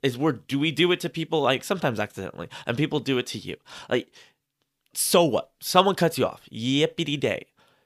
It's where do we do it to people like sometimes accidentally and people do it to you. Like so what? Someone cuts you off. Yippity day.